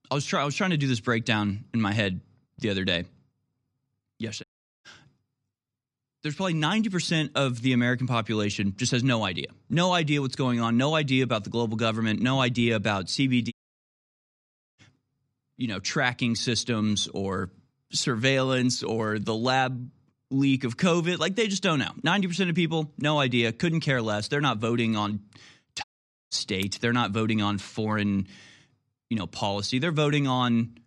I was try I was trying to do this breakdown in my head the other day, yesterday. There's probably 90% of the American population just has no idea. No idea what's going on, no idea about the global government, no idea about CBDCs you know, tracking systems or surveillance or the lab leak of COVID. Like they just don't know. 90% of people no idea, couldn't care less. They're not voting on topics state. They're not voting on foreign you know, policy. They're voting on